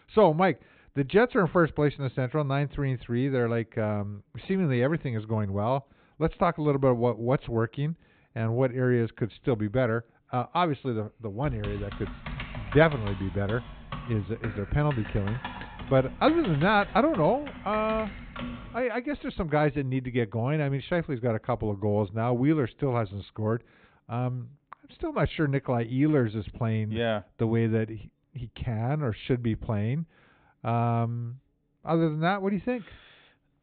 so Mike, the Jets are in first place in the Central, nine three three. They're like um, seemingly everything is going well. Let's talk a little bit about what, what's working and what areas could still be better. Uh, obviously, the the one area that could definitely be better is is their penalty killing. But other than that, I don't know. Uh, I, I guess there's some guys that need to get going. I mean, Shifley's got a couple of goals now. Wheeler still hasn't scored. Um, I'm still not sure Nikolai Ehlers is playing yeah. the way that he, he can or should be playing. Um, other than that, what do you think?